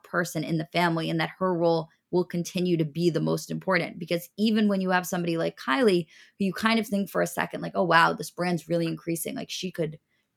person in the family and that her role will continue to be the most important because even when you have somebody like Kylie who you kind of think for a second like, "Oh wow, this brand's really increasing. Like she could